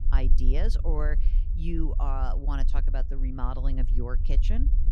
ideas, or you uh, want to talk about the remodeling of your kitchen,